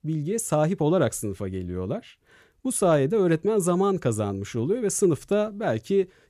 bilgiye sahip olarak sınıfa geliyorlar. Bu sayede öğretmen zaman kazanmış oluyor ve sınıfta belki